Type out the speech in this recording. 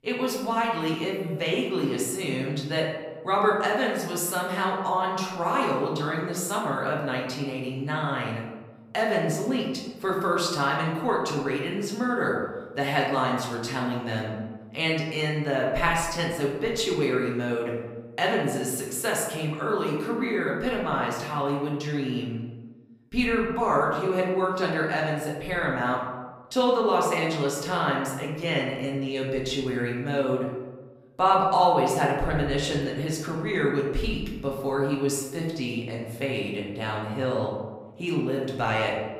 it was widely, if vaguely, assumed that Robert Evans was somehow on trial during the summer of 1989. Evans linked for first time in court to Raiden's murder, the headlines were telling them. And in the past tense obituary mode, Evans's success came early career epitomized Hollywood dream Peter Bart who had worked under Evans at Paramount told the Los Angeles Times again in the obituary mode Bob always had a premonition that his career would peak before he was 50 and fade downhill he lived by it